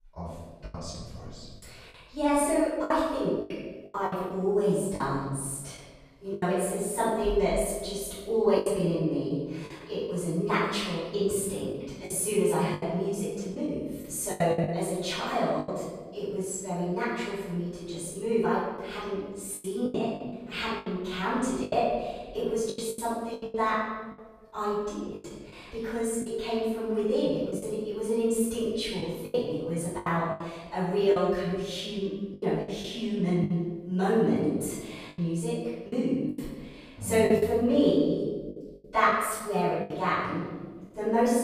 of dancing for us yeah, so I think I've always danced. You know, it's a, something that's just always been in me. It was a natural instinct as soon as I heard music to move. So as a child, it was very natural for me to just move. I hadn't seen it, I hadn't encountered it. It was just something that i did because it came from within it was an it was an instinctual thing it was about a real kind of hum you know human moment music move mm-hmm. so for me that's where it began the